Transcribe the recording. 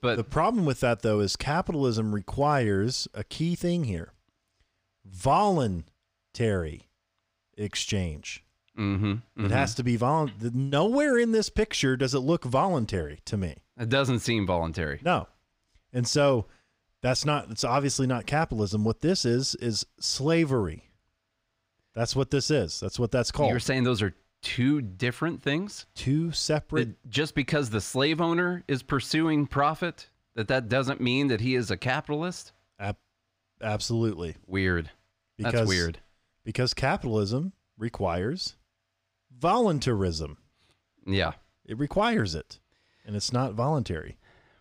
but the problem with that, though, is capitalism requires a key thing here: voluntary exchange. Mm-hmm, mm-hmm. It has to be vol. Nowhere in this picture does it look voluntary to me. It doesn't seem voluntary. No. And so, that's not. It's obviously not capitalism. What this is is slavery. That's what this is. That's what that's called. You're saying those are. Two different things. Two separate. It, just because the slave owner is pursuing profit, that that doesn't mean that he is a capitalist. Ap- absolutely weird. Because, that's weird. Because capitalism requires voluntarism. Yeah, it requires it, and it's not voluntary.